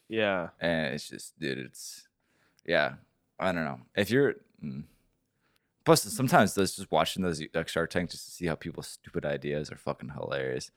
Yeah, and it's just dude, it's yeah I don't know if you're. Mm. Plus, sometimes those just watching those like Shark tanks just to see how people's stupid ideas are fucking hilarious.